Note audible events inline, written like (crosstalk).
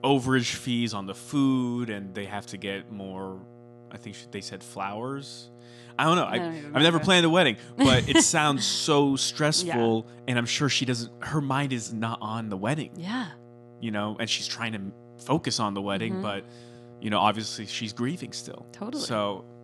overage fees on the food, and they have to get more. I think she, they said flowers. I don't know. I've I, never planned a wedding, but (laughs) it sounds so stressful. Yeah. And I'm sure she doesn't, her mind is not on the wedding. Yeah. You know, and she's trying to focus on the wedding, mm-hmm. but. You know, obviously she's grieving still. Totally. So